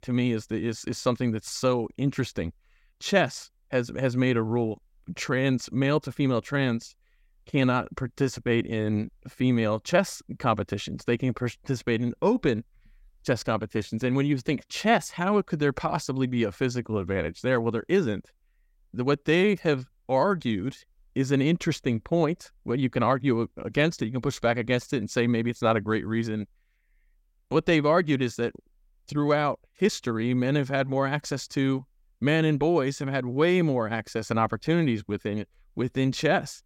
to me is the, is is something that's so interesting. Chess has has made a rule: trans male to female trans cannot participate in female chess competitions. They can participate in open chess competitions. And when you think chess, how could there possibly be a physical advantage there? Well, there isn't. What they have argued is an interesting point where you can argue against it you can push back against it and say maybe it's not a great reason what they've argued is that throughout history men have had more access to men and boys have had way more access and opportunities within it, within chess